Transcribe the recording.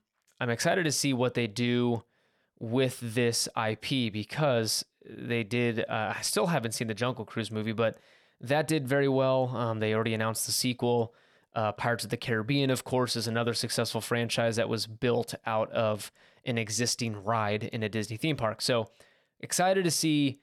I'm excited to see what they do with this IP because they did. Uh, I still haven't seen the Jungle Cruise movie, but that did very well. Um, they already announced the sequel. Uh, Pirates of the Caribbean, of course, is another successful franchise that was built out of an existing ride in a Disney theme park. So excited to see